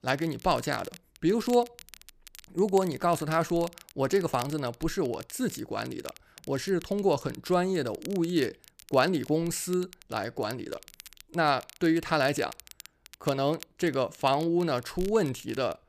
来给你报价的。比如说，如果你告诉他说我这个房子呢不是我自己管理的，我是通过很专业的物业管理公司来管理的，那对于他来讲，可能这个房屋呢出问题的